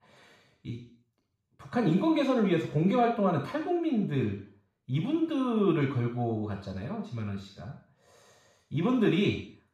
이 북한 인권 개선을 위해서 공개 활동하는 탈북민들 이분들을 걸고 갔잖아요. 지만원 씨가. 이분들이,